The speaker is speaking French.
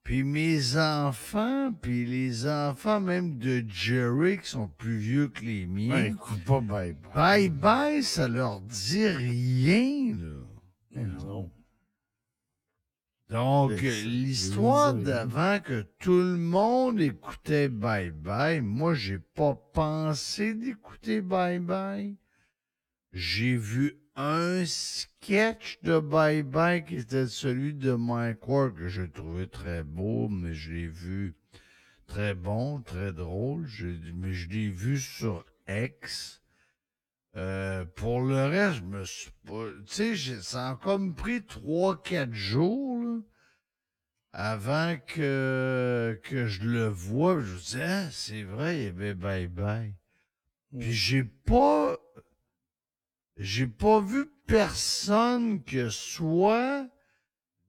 Puis mes enfants, puis les enfants même de Jerry, qui sont plus vieux que les miens, ben, ils écoutent pas bye bye. Bye-bye, ça ne leur dit rien, là. Non. Donc, l'histoire bizarre. d'avant que tout le monde écoutait Bye-bye, moi je n'ai pas pensé d'écouter bye-bye. J'ai vu un sketch de Bye Bye qui était celui de Mike Ward que j'ai trouvé très beau, mais je l'ai vu très bon, très drôle, je, mais je l'ai vu sur X. Euh, pour le reste, je me suis pas. Tu sais, ça a comme pris 3-4 jours là, avant que, que je le vois. Je me suis dit, ah, c'est vrai, il y avait Bye bye.' Puis j'ai pas. J'ai pas vu personne que soit